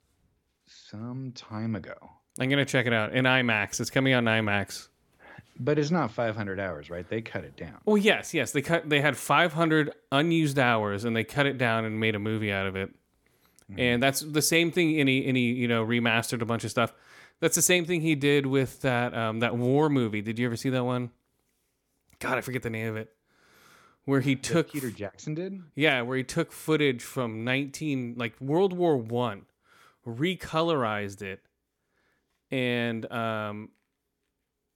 some time ago I'm gonna check it out in IMAX it's coming on IMAX but it's not 500 hours right they cut it down oh yes yes they cut they had 500 unused hours and they cut it down and made a movie out of it mm-hmm. and that's the same thing any any you know remastered a bunch of stuff that's the same thing he did with that um, that war movie did you ever see that one God I forget the name of it where he yeah, took that Peter Jackson did yeah where he took footage from 19 like World War one. Recolorized it, and um,